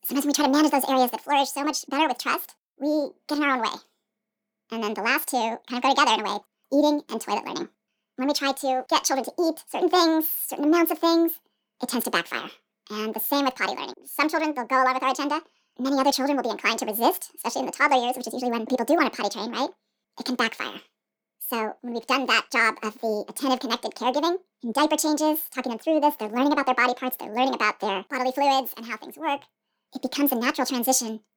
sometimes, when we try to manage those areas that flourish so much better with trust, we get in our own way. And then the last two kind of go together in a way eating and toilet learning. When we try to get children to eat certain things, certain amounts of things, it tends to backfire. And the same with potty learning. Some children, they'll go along with our agenda many other children will be inclined to resist especially in the toddler years which is usually when people do want to potty train right it can backfire so when we've done that job of the attentive connected caregiving and diaper changes talking them through this they're learning about their body parts they're learning about their bodily fluids and how things work it becomes a natural transition